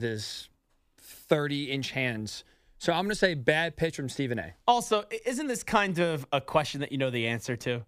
his 30 inch hands. So I'm going to say bad pitch from Stephen A. Also, isn't this kind of a question that you know the answer to?